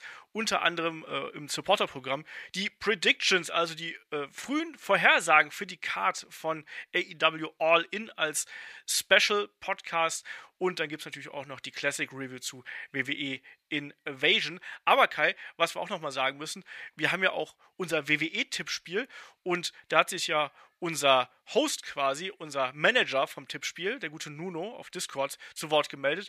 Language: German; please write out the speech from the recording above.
unter anderem äh, im Supporterprogramm die Predictions, also die äh, frühen Vorhersagen für die Card von AEW All-In als Special-Podcast. Und dann gibt es natürlich auch noch die Classic-Review zu WWE Invasion. Aber Kai, was wir auch nochmal sagen müssen, wir haben ja auch unser WWE-Tippspiel und da hat sich ja. Unser Host quasi, unser Manager vom Tippspiel, der gute Nuno auf Discord zu Wort gemeldet.